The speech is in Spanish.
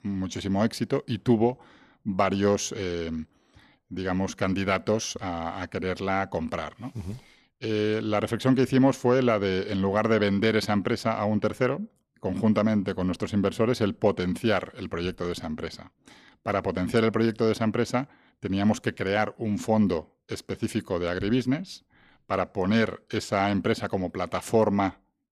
muchísimo éxito y tuvo varios... Eh, digamos, candidatos a, a quererla comprar. ¿no? Uh-huh. Eh, la reflexión que hicimos fue la de, en lugar de vender esa empresa a un tercero, conjuntamente con nuestros inversores, el potenciar el proyecto de esa empresa. Para potenciar el proyecto de esa empresa teníamos que crear un fondo específico de agribusiness para poner esa empresa como plataforma